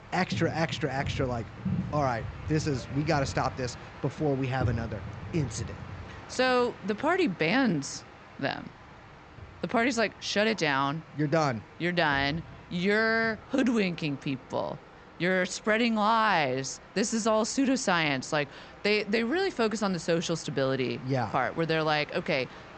extra, extra, extra. Like, all right, this is, we got to stop this before we have another incident. So the party bans them. The party's like, shut it down. You're done. You're done. You're hoodwinking people. You're spreading lies. This is all pseudoscience. Like they, they really focus on the social stability yeah. part where they're like, okay,